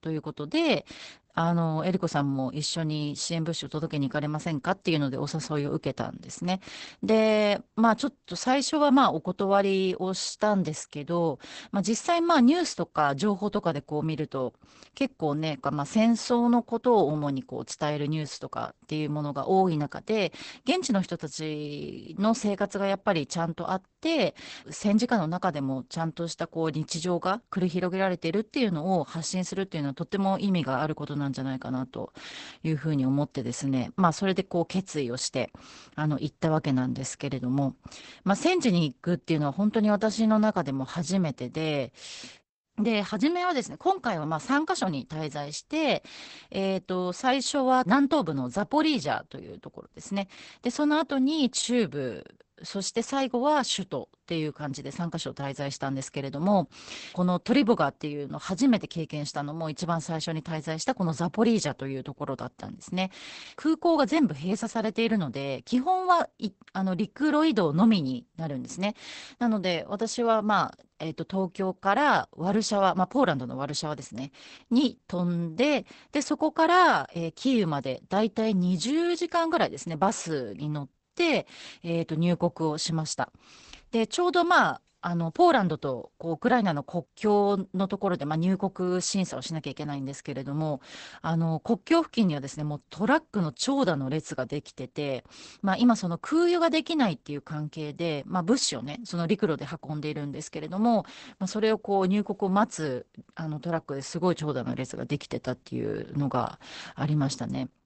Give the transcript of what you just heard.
ということで、あの、エリコさんも一緒に支援物資を届けに行かれませんかっていうのでお誘いを受けたんですね。で、まあちょっと最初はまあお断りをしたんですけど、まあ実際まあニュースとか情報とかでこう見ると結構ね、まあ戦争のことを主にこう伝えるニュースとかっていうものが多い中で、現地の人たちの生活がやっぱりちゃんとあって、戦時下の中でもちゃんとしたこう日常が繰り広げられてるっていうのを発信するっていうのはとっても意味があることなんですなんじゃなないいかなという,ふうに思ってですねまあそれでこう決意をしてあの行ったわけなんですけれどもまあ、戦地に行くっていうのは本当に私の中でも初めてでで初めはですね今回はまあ3カ所に滞在してえー、と最初は南東部のザポリージャというところですね。でその後に中部そして最後は首都っていう感じで3カ所滞在したんですけれども、このトリボガっていうのを初めて経験したのも一番最初に滞在したこのザポリージャというところだったんですね。空港が全部閉鎖されているので、基本はリクロイドのみになるんですね。なので私はまあ、えっと東京からワルシャワ、まあポーランドのワルシャワですね、に飛んで、でそこからキーウまでだいたい20時間ぐらいですね、バスに乗って、えー、と入国をしました。で、ちょうどまあ。あの、ポーランドと、こう、ウクライナの国境のところで、まあ、入国審査をしなきゃいけないんですけれども、あの、国境付近にはですね、もうトラックの長蛇の列ができてて、まあ、今その空輸ができないっていう関係で、まあ、物資をね、その陸路で運んでいるんですけれども、まあ、それをこう、入国を待つ、あの、トラックですごい長蛇の列ができてたっていうのがありましたね